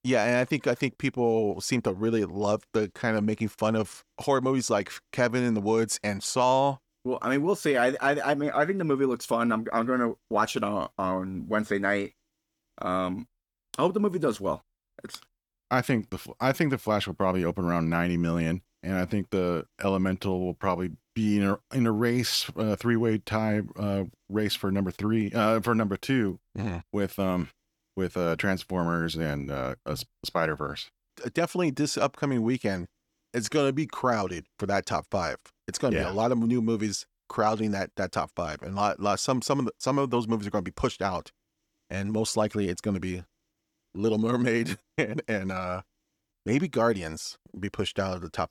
yeah. And I think, I think people seem to really love the kind of making fun of horror movies like Kevin in the woods and Saul. Well, I mean, we'll see. I, I, I mean, I think the movie looks fun. I'm, I'm going to watch it on, on Wednesday night. Um, I hope the movie does well. It's... I think the, I think the flash will probably open around 90 million. And I think the elemental will probably be in a, in a race, a three-way tie, uh, race for number three, uh, for number two yeah. with, um, with, uh, transformers and, uh, a spider verse. Definitely this upcoming weekend, it's going to be crowded for that top five, it's going to yeah. be a lot of new movies crowding that that top 5. And a lot a lot some some of the, some of those movies are going to be pushed out. And most likely it's going to be Little Mermaid and and uh, maybe Guardians be pushed out of the